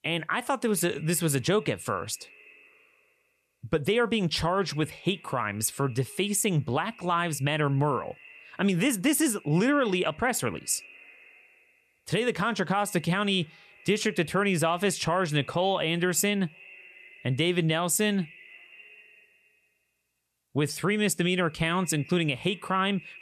And I thought there was a, this was a joke at first. But they are being charged with hate crimes for defacing black lives matter mural. I mean this this is literally a press release. Today the Contra Costa County District Attorney's Office charged Nicole Anderson and David Nelson with three misdemeanor counts, including a hate crime